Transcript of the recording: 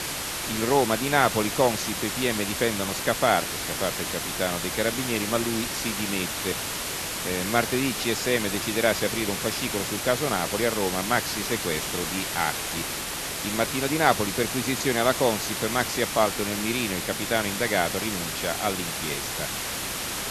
Il Roma di Napoli, Consip e PM difendono Scafarto, Scafarto è il capitano dei carabinieri, ma lui si dimette. Eh, martedì CSM deciderà se aprire un fascicolo sul caso Napoli, a Roma Maxi sequestro di atti. Il mattino di Napoli perquisizione alla Consip, Maxi appalto nel mirino, il capitano indagato rinuncia all'inchiesta.